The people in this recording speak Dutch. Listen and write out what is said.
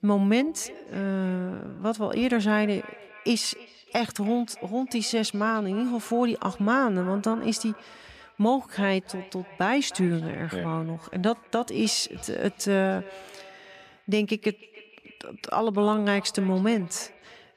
moment, uh, wat we al eerder zeiden, is echt rond, rond die zes maanden... in ieder geval voor die acht maanden... want dan is die mogelijkheid... tot, tot bijsturen er gewoon ja. nog. En dat, dat is het... het uh, denk ik... Het, het allerbelangrijkste moment.